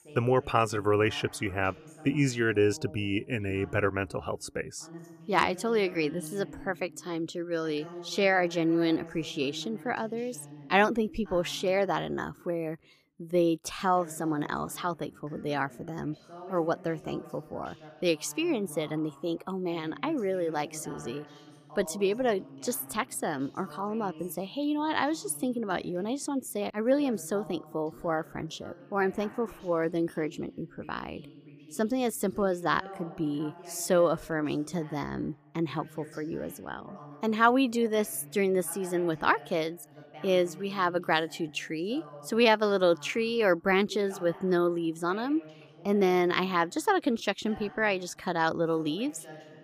the more positive relationships you have the easier it is to be in a better mental health space yeah i totally agree this is a perfect time to really share our genuine appreciation for others i don't think people share that enough where they tell someone else how thankful they are for them or what they're thankful for. They experience it and they think, oh man, I really like Susie. But to be able to just text them or call them up and say, hey, you know what? I was just thinking about you and I just want to say, I really am so thankful for our friendship or I'm thankful for the encouragement you provide. Something as simple as that could be so affirming to them and helpful for you as well. And how we do this during the season with our kids is we have a gratitude tree. So we have a little tree or branches with no leaves on them. And then I have just out of construction paper, I just cut out little leaves